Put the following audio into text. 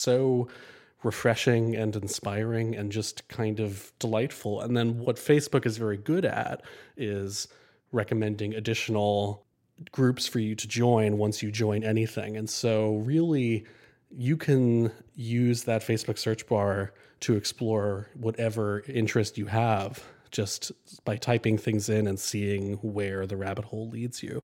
so refreshing and inspiring and just kind of delightful. And then what Facebook is very good at is recommending additional groups for you to join once you join anything. And so really you can use that Facebook search bar to explore whatever interest you have just by typing things in and seeing where the rabbit hole leads you.